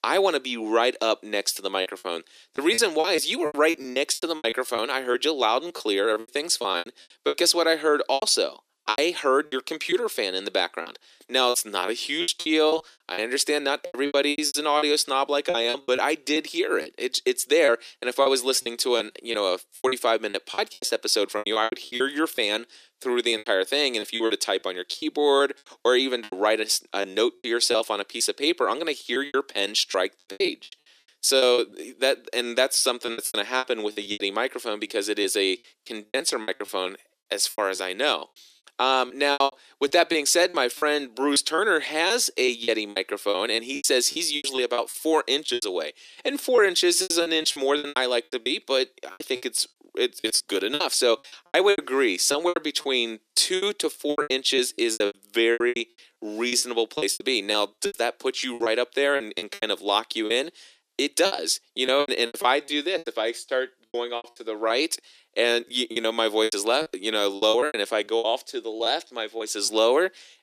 i want to be right up next to the microphone the reason why is you were right next to the microphone i heard you loud and clear everything's fine but guess what i heard also i heard your computer fan in the background now it's not a huge deal i understand not everybody's an audio snob like i am but i did hear it, it it's there and if i was listening to an you know a 45 minute podcast episode from you i would hear your fan through the entire thing and if you were to type on your keyboard or even to write a, a note to yourself on a piece of paper i'm going to hear your pen strike the page so that and that's something that's going to happen with a yeti microphone because it is a condenser microphone as far as i know um, now with that being said my friend bruce turner has a yeti microphone and he says he's usually about four inches away and four inches is an inch more than i like to be but i think it's, it's, it's good enough so i would agree somewhere between two to four inches is a very reasonable place to be now does that put you right up there and, and kind of lock you in it does you know and, and if i do this if i start going off to the right and you, you know my voice is left, you know lower. And if I go off to the left, my voice is lower.